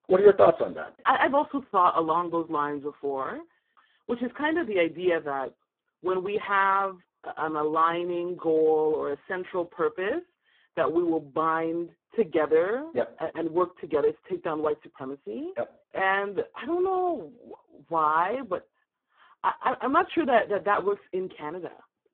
What are your thoughts on that? I've also thought along those lines before, which is kind of the idea that when we have an aligning goal or a central purpose, that we will bind together yep. and work together to take down white supremacy. Yep. And I don't know why, but I, I'm not sure that that, that works in Canada